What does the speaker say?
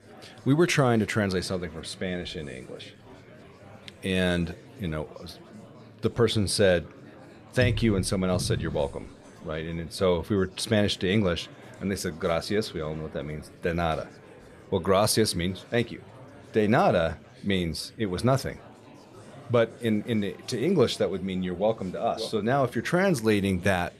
we were trying to translate something from Spanish into English. And, you know, the person said thank you and someone else said you're welcome right and, and so if we were spanish to english and they said gracias we all know what that means de nada well gracias means thank you de nada means it was nothing but in in the, to english that would mean you're welcome to us well, so now if you're translating that